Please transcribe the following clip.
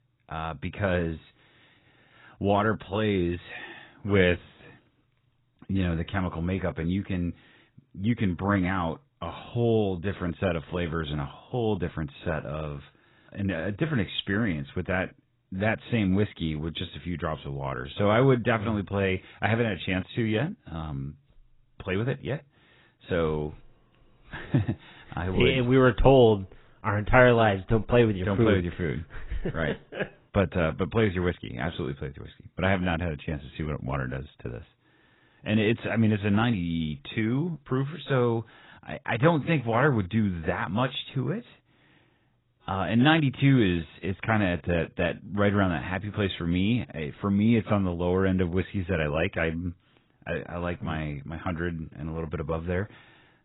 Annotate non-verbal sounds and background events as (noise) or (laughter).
Uh, because water plays with you know, the chemical makeup and you can you can bring out a whole different set of flavors and a whole different set of and a different experience with that that same whiskey with just a few drops of water. So I would definitely mm-hmm. play I haven't had a chance to yet, um, play with it yet. So (laughs) I see, would See and we were told our entire lives don't play with your don't food. Don't play with your food. (laughs) right. But uh, but play with your whiskey. Absolutely play with your whiskey. But I have not had a chance to see what water does to this. And it's, I mean, it's a 92 proof, or so I, I don't think water would do that much to it. Uh, and 92 is is kind of at that that right around that happy place for me. I, for me, it's on the lower end of whiskeys that I like. I'm, I I like my, my hundred and a little bit above there.